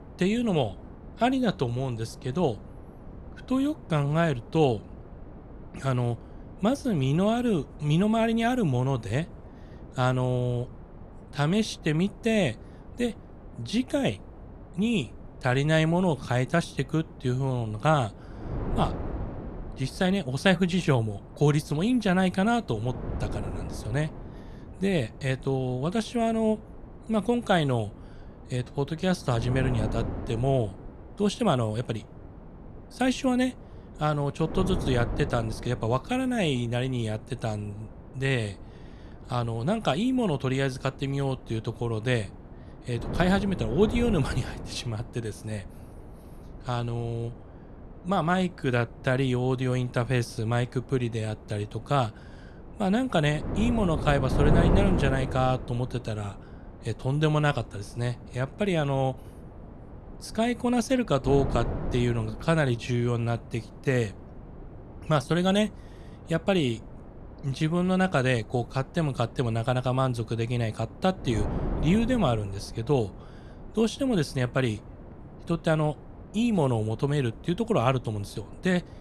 ていうのもありだと思うんですけどふとよく考えるとあのまず、身のある、身の回りにあるもので、あの、試してみて、で、次回に足りないものを買い足していくっていうのが、まあ、実際ね、お財布事情も効率もいいんじゃないかなと思ったからなんですよね。で、えっと、私は、あの、まあ、今回の、えっと、ポトキャスト始めるにあたっても、どうしても、あの、やっぱり、最初はね、あのちょっとずつやってたんですけどやっぱ分からないなりにやってたんであのなんかいいものをとりあえず買ってみようっていうところで、えー、と買い始めたらオーディオ沼に入ってしまってですねあのまあマイクだったりオーディオインターフェースマイクプリであったりとかまあなんかねいいものを買えばそれなりになるんじゃないかと思ってたら、えー、とんでもなかったですね。やっぱりあの使いこなせるかかどうかってっていうのがかなり重要になってきて、まあそれがね、やっぱり自分の中でこう買っても買ってもなかなか満足できない買ったっていう理由でもあるんですけど、どうしてもですね、やっぱり人ってあの、いいものを求めるっていうところはあると思うんですよ。で